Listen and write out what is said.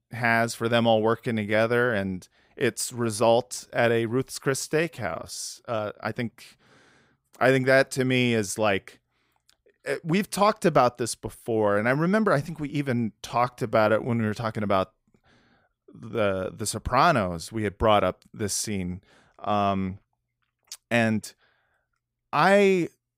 has for them all working together and its result at a Ruth's Chris Steakhouse. Uh, I think. I think that to me is like we've talked about this before, and I remember I think we even talked about it when we were talking about the the Sopranos. We had brought up this scene, um, and I